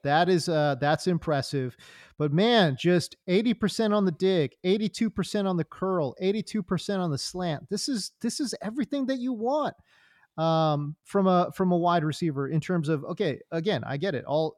that is uh, that's impressive. But man, just eighty percent on the dig, eighty two percent on the curl, eighty two percent on the slant. This is this is everything that you want um, from a from a wide receiver in terms of okay. Again, I get it all